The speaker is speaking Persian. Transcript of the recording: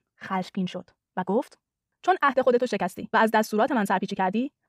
خشکین شد و گفت چون عهد خودتو شکستی و از دستورات من سرپیچی کردی